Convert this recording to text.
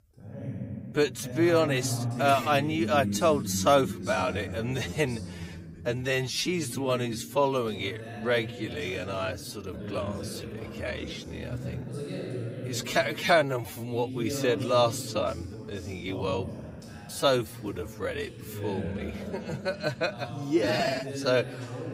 But to be honest, uh, I knew I told Sophie about it, and then and then she's the one who's following it regularly, and I sort of glanced at it occasionally. I think it's of from what we said last time, thinking, well. Soph would have read it before me. yeah. So,